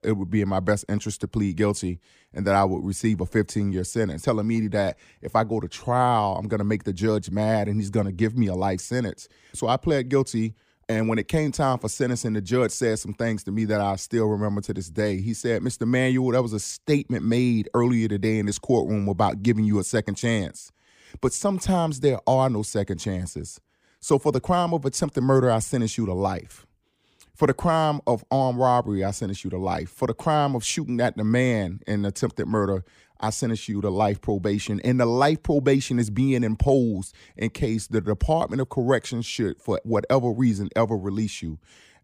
it would be in my best interest to plead guilty and that I would receive a 15 year sentence telling me that if I go to trial I'm going to make the judge mad and he's going to give me a life sentence so I pled guilty and when it came time for sentencing the judge said some things to me that I still remember to this day he said Mr Manuel that was a statement made earlier today in this courtroom about giving you a second chance but sometimes there are no second chances so for the crime of attempted murder I sentence you to life for the crime of armed robbery, I sentenced you to life. For the crime of shooting at the man and attempted murder, I sentence you to life probation. And the life probation is being imposed in case the Department of Corrections should, for whatever reason, ever release you.